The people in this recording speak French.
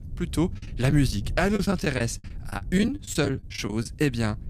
Plutôt la musique. À nous intéresse à une seule chose, et eh bien